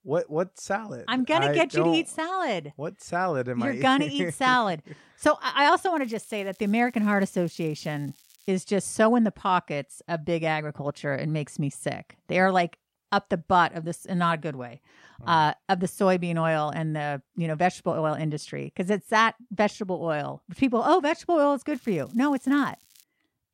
What what salad? I'm gonna I get you to eat salad. What salad am You're I? You're gonna eat salad. so I also want to just say that the American Heart Association is just so in the pockets of big agriculture, and makes me sick. They are like. Up the butt of this in not a not good way, uh, oh. of the soybean oil and the you know vegetable oil industry. Because it's that vegetable oil. People, oh, vegetable oil is good for you. No, it's not.